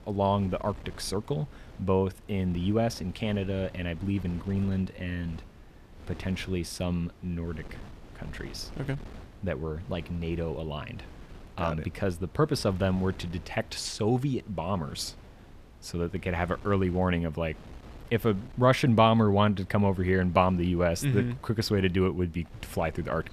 along the Arctic Circle, both in the US and Canada, and I believe in Greenland and potentially some Nordic countries okay. that were like NATO aligned. Um, because the purpose of them were to detect Soviet bombers so that they could have an early warning of like. If a Russian bomber wanted to come over here and bomb the U.S., mm-hmm. the quickest way to do it would be to fly through the